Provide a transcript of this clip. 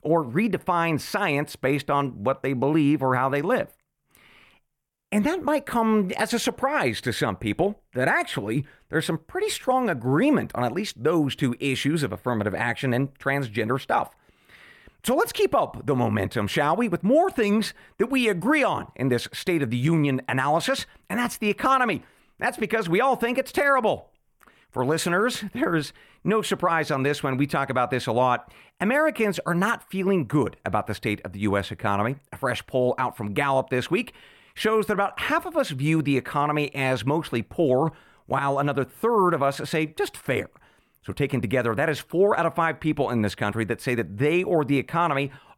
or redefine science based on what they believe or how they live. And that might come as a surprise to some people that actually there's some pretty strong agreement on at least those two issues of affirmative action and transgender stuff. So let's keep up the momentum, shall we, with more things that we agree on in this State of the Union analysis, and that's the economy. That's because we all think it's terrible. For listeners, there is no surprise on this one. We talk about this a lot. Americans are not feeling good about the state of the U.S. economy. A fresh poll out from Gallup this week shows that about half of us view the economy as mostly poor, while another third of us say just fair. So taken together, that is four out of five people in this country that say that they or the economy